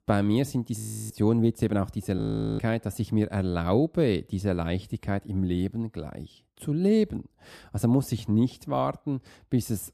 bei mir sind diese Situationen wie es eben auch diese Leichtigkeit, dass ich mir erlaube, diese Leichtigkeit im Leben gleich zu leben. Also muss ich nicht warten, bis es